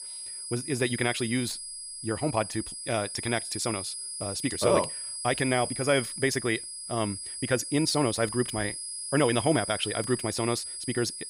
was is that you can actually use your home pod to uh to connect to sonos uh speakers so oh. like i can now because i've basically um because in sonos i've grouped my or no in the home app actually i've grouped my sonos speakers